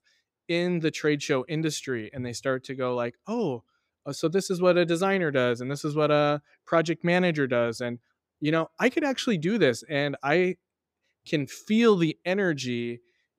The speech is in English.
in the trade show industry and they start to go like oh so this is what a designer does and this is what a project manager does and you know i could actually do this and i can feel the energy